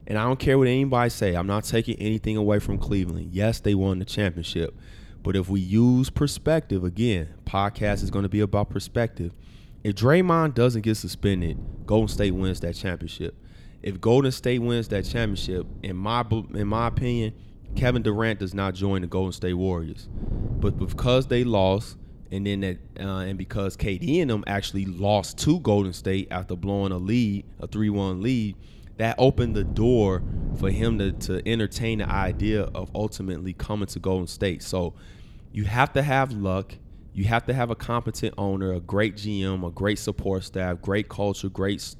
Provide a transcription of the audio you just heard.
And I don't care what anybody say; I'm not taking anything away from Cleveland. Yes, they won the championship, but if we use perspective again, podcast is going to be about perspective. If Draymond doesn't get suspended, Golden State wins that championship. If Golden State wins that championship, in my, in my opinion, Kevin Durant does not join the Golden State Warriors. But because they lost, and then that, uh, and because KD and them actually lost to Golden State after blowing a lead, a three one lead, that opened the door for him to, to entertain the idea of ultimately coming to Golden State. So you have to have luck. You have to have a competent owner, a great GM, a great support staff, great culture, great